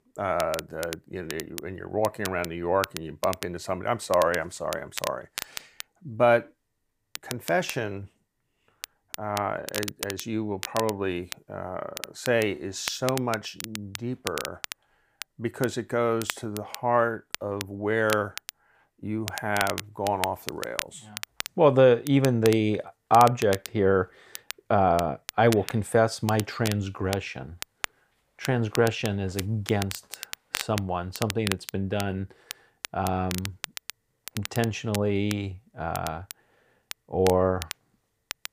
When uh, you know, you're walking around New York and you bump into somebody, I'm sorry, I'm sorry, I'm sorry. But confession, uh, as you will probably uh, say is so much deeper because it goes to the heart of where you have gone off the rails. Yeah. Well, the even the object here, uh, I will confess my transgression. Transgression is against someone, something that's been done um, intentionally uh, or,